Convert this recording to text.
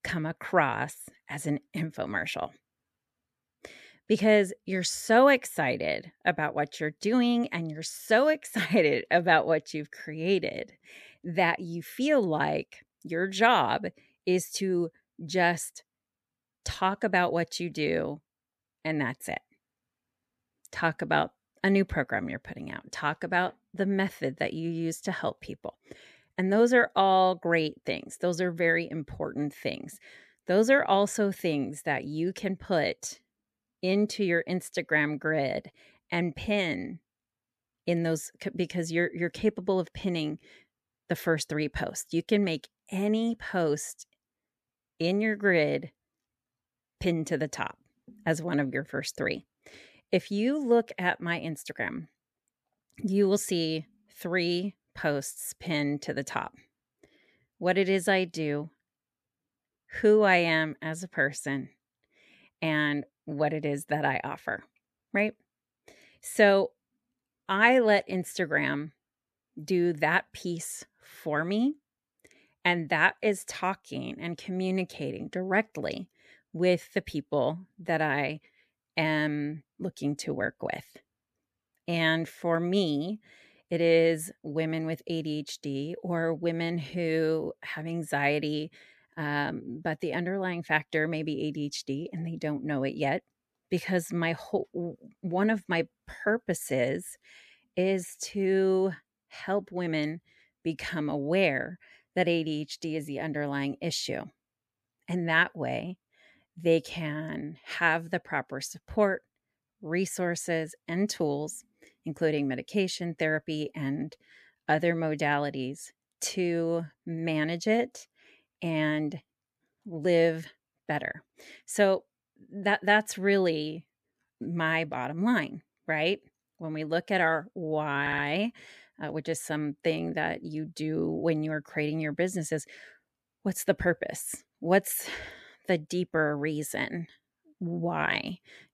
come across as an infomercial. Because you're so excited about what you're doing and you're so excited about what you've created that you feel like your job is to just talk about what you do and that's it. Talk about a new program you're putting out, talk about the method that you use to help people. And those are all great things, those are very important things. Those are also things that you can put into your Instagram grid and pin in those because you're you're capable of pinning the first three posts. You can make any post in your grid pinned to the top as one of your first three. If you look at my Instagram, you will see three posts pinned to the top. What it is I do, who I am as a person, and What it is that I offer, right? So I let Instagram do that piece for me. And that is talking and communicating directly with the people that I am looking to work with. And for me, it is women with ADHD or women who have anxiety. Um, but the underlying factor may be ADHD and they don't know it yet. Because my whole, one of my purposes is to help women become aware that ADHD is the underlying issue. And that way they can have the proper support, resources, and tools, including medication, therapy, and other modalities to manage it and live better so that that's really my bottom line right when we look at our why uh, which is something that you do when you're creating your businesses what's the purpose what's the deeper reason why